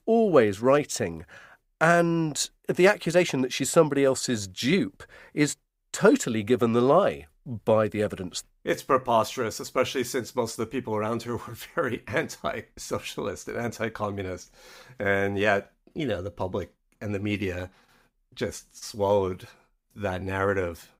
always writing, and the accusation that she's somebody else's dupe is totally given the lie by the evidence. It's preposterous, especially since most of the people around her were very anti socialist and anti communist, and yet, you know, the public and the media just swallowed that narrative